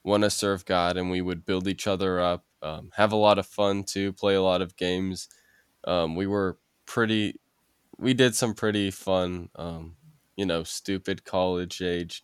want to serve God, and we would build each other up, um, have a lot of fun too, play a lot of games. Um, we were pretty, we did some pretty fun, um, you know, stupid college age